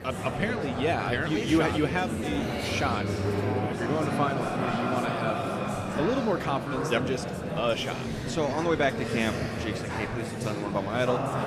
apparently, yeah. Apparently you, a you shot. Ha, you have a shot, but if you're going to Final 3, you want to have a little more confidence yep. than just a shot. So on the way back to camp, Jake's like, hey, please don't tell anyone about my idol.